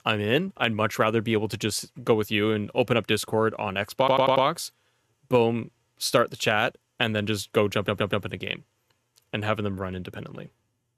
I'm in. I'd much rather be able to just go with you and open up Discord on Xbox, boom, start the chat, and then just go jump in a game and having them run independently.